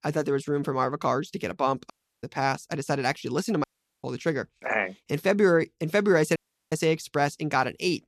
there was room for Marvel cards to get a bump. Unlike the past, I decided to actually listen to my pull the trigger. Bang. In February, in February, I sent PSA Express and got an eight,